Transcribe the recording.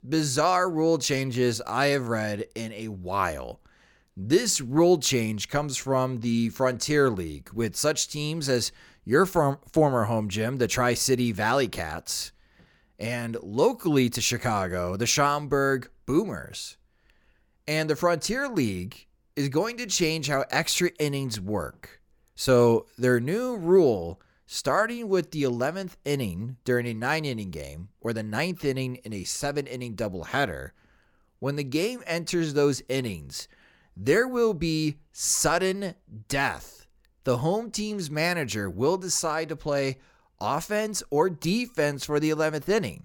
bizarre rule changes I have read in a while. This rule change comes from the Frontier League with such teams as your form, former home gym, the Tri-City Valley Cats, and locally to Chicago, the Schaumburg Boomers. And the Frontier League is going to change how extra innings work. So their new rule, starting with the 11th inning during a nine inning game, or the ninth inning in a seven inning double header, when the game enters those innings, there will be sudden death. The home team's manager will decide to play offense or defense for the 11th inning.